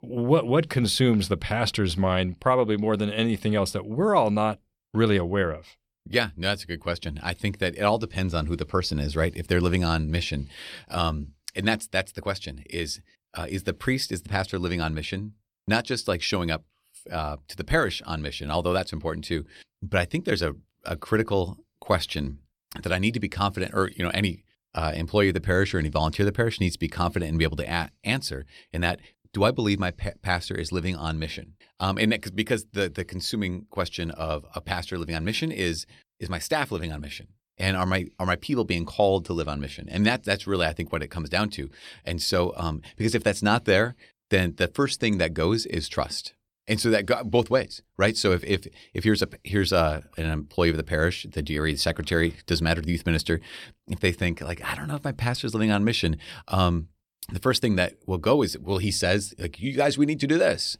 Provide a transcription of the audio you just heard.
what what consumes the pastor's mind probably more than anything else that we're all not really aware of? Yeah, no, that's a good question. I think that it all depends on who the person is, right? If they're living on mission, um, and that's that's the question is uh, is the priest is the pastor living on mission? Not just like showing up uh, to the parish on mission, although that's important too. But I think there's a a critical question that I need to be confident, or you know, any uh, employee of the parish or any volunteer of the parish needs to be confident and be able to a- answer in that do i believe my pastor is living on mission um, and because the the consuming question of a pastor living on mission is is my staff living on mission and are my are my people being called to live on mission and that that's really i think what it comes down to and so um, because if that's not there then the first thing that goes is trust and so that got both ways right so if, if if here's a here's a an employee of the parish the jury, the secretary does not matter the youth minister if they think like i don't know if my pastor is living on mission um, the first thing that will go is well he says like you guys we need to do this